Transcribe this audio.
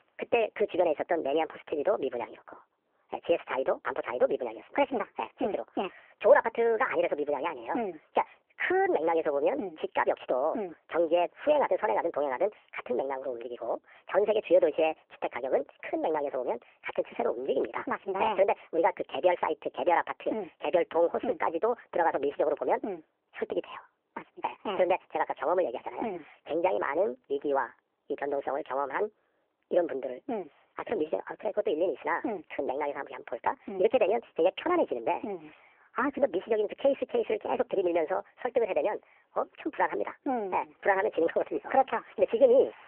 그때그 주변에 있었던 레미안 포스트지도 미분양이었고, 예, GS 자이도, 반포 자이도 미분양이었습니다. 그렇습니다. 예, 실제로. 음, 예. 좋은 아파트가 아니라서 미분양이 아니에요. 음. 그러니까 큰 맥락에서 보면 음. 집값 역시도 음. 경기에 후행하든 선행하든 동행하든 같은 맥락으로 움직이고, 전 세계 주요 도시의 주택 가격은 큰 맥락에서 보면 같은 추세로 움직입니다. 맞습니다. 예. 예. 그런데 우리가 그 개별 사이트, 개별 아파트, 음. 개별 동 호수까지도 음. 들어가서 미시적으로 보면 음. 설득이 돼요. 맞습니다. 예. 예. 그런데 제가 아까 경험을 얘기하잖아요. 음. 굉장히 많은 위기와 이 변동성을 경험한 이런 분들을 음. 아 그럼 미시적으로 아, 그래 그것도 일리는 있으나 음. 큰 맥락에서 한번 한 볼까 음. 이렇게 되면 굉장히 편안해지는데. 음. 아 근데 미시적인 그 케이스 케이스를 계속 들이밀면서 설득을 해대면 엄청 불안합니다. 음. 네, 불안하면 지는 거거든요. 그렇죠. 근데 지금이